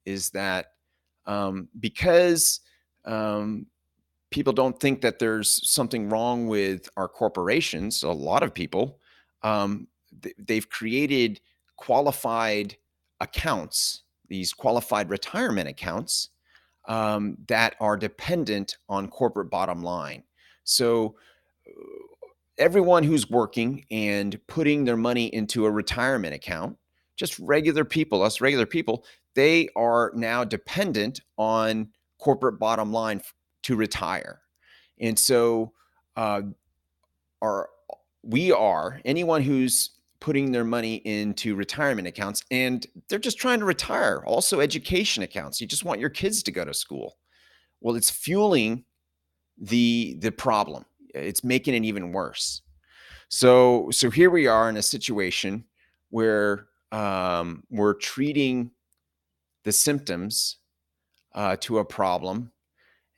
is that um, because um, people don't think that there's something wrong with our corporations a lot of people um, th- they've created qualified accounts these qualified retirement accounts, um, that are dependent on corporate bottom line. So everyone who's working and putting their money into a retirement account, just regular people, us regular people, they are now dependent on corporate bottom line to retire. And so are uh, we are anyone who's putting their money into retirement accounts and they're just trying to retire also education accounts you just want your kids to go to school well it's fueling the the problem it's making it even worse so so here we are in a situation where um, we're treating the symptoms uh, to a problem